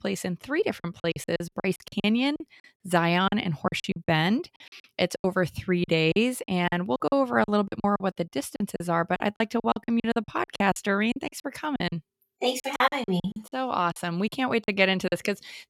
in three different places bryce canyon zion and horseshoe bend it's over three days and we'll go over a little bit more of what the distances are but i'd like to welcome you to the podcast doreen thanks for coming thanks for having me so awesome we can't wait to get into this because